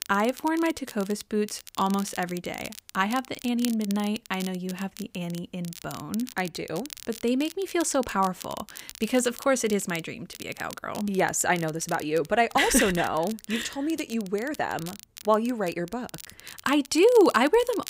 I've worn my Tacovis boots almost every day. I have the Annie in Midnight. I know you have the Annie in Bone. I do. But they make me feel so powerful because, of course, it is my dream to be a cowgirl. Yes, I know this about you, but I also know you've told me that you wear them. While you write your book. I do. I wear them